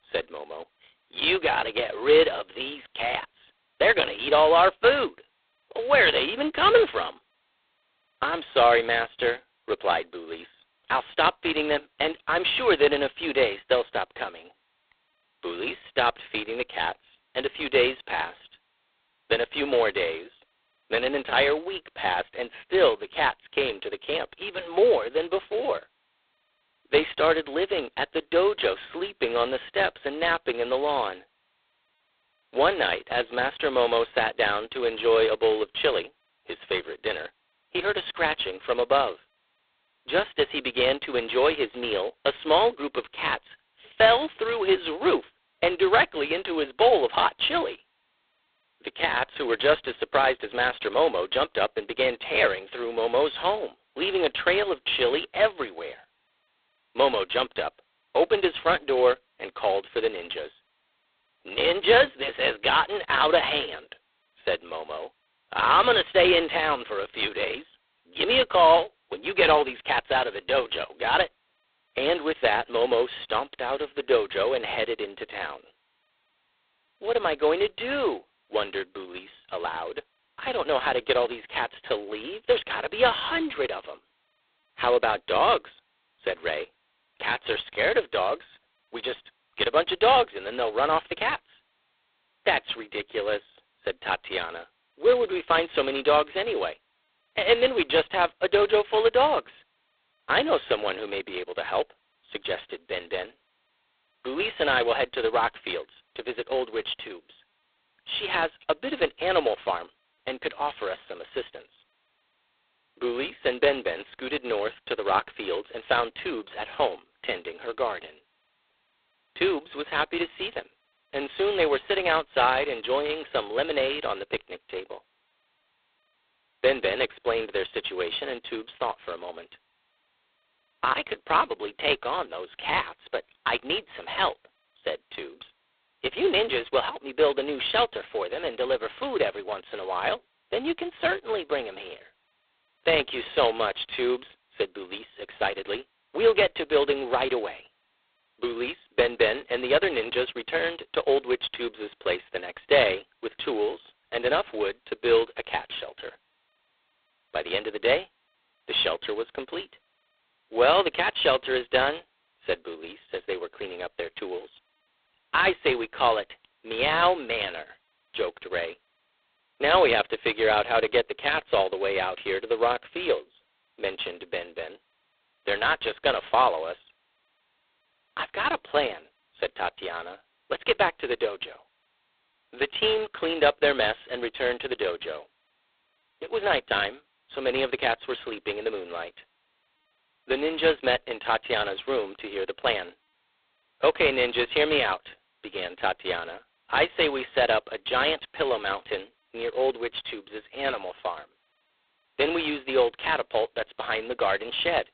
said Momo, "you got to get rid of these cats. They're going to eat all our food. Where are they even coming from?" "I'm sorry, Master," replied Bulis. "I'll stop feeding them, and I'm sure that in a few days they'll stop coming." Bulis stopped feeding the cats, and a few days passed, then a few more days. Then an entire week passed, and still the cats came to the camp even more than before. They started living at the dojo, sleeping on the steps and napping in the lawn. One night, as Master Momo sat down to enjoy a bowl of chili, his favorite dinner, he heard a scratching from above. Just as he began to enjoy his meal, a small group of cats fell through his roof and directly into his bowl of hot chili. The cats, who were just as surprised as Master Momo, jumped up and began tearing through Momo's home, leaving a trail of Chili everywhere. Momo jumped up, opened his front door, and called for the ninjas. Ninjas, this has gotten out of hand, said Momo. I'm going to stay in town for a few days. Give me a call when you get all these cats out of the dojo. Got it? And with that, Momo stomped out of the dojo and headed into town. What am I going to do? wondered bulis aloud i don't know how to get all these cats to leave there's gotta be a hundred of them how about dogs said ray cats are scared of dogs we just get a bunch of dogs and then they'll run off the cats. that's ridiculous said tatiana where would we find so many dogs anyway and then we'd just have a dojo full of dogs i know someone who may be able to help suggested ben ben bulis and i will head to the rock fields to visit old witch tubes. She has a bit of an animal farm and could offer us some assistance. Bulis and Benben scooted north to the rock fields and found Tubes at home tending her garden. Tubes was happy to see them, and soon they were sitting outside enjoying some lemonade on the picnic table. Benben explained their situation, and Tubes thought for a moment. "I could probably take on those cats, but I'd need some help," said Tubes. If you ninjas will help me build a new shelter for them and deliver food every once in a while, then you can certainly bring them here. Thank you so much, Tubes," said Bulis excitedly. "We'll get to building right away." Bulis, Ben, Ben, and the other ninjas returned to Old Witch Tubes's place the next day with tools and enough wood to build a cat shelter. By the end of the day, the shelter was complete. Well, the cat shelter is done," said Bulis as they were cleaning up their tools. I say we call it Meow Manor, joked Ray. Now we have to figure out how to get the cats all the way out here to the rock fields, mentioned Ben Ben. They're not just gonna follow us. I've got a plan, said Tatiana. Let's get back to the dojo. The team cleaned up their mess and returned to the dojo. It was nighttime, so many of the cats were sleeping in the moonlight. The ninjas met in Tatiana's room to hear the plan. Okay, ninjas, hear me out. Began Tatiana. I say we set up a giant pillow mountain near Old Witch Tubes' animal farm. Then we use the old catapult that's behind the garden shed.